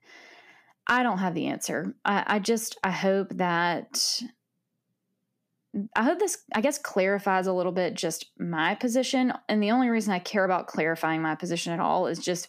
I don't have the answer. I, I just I hope that I hope this I guess clarifies a little bit just my position. And the only reason I care about clarifying my position at all is just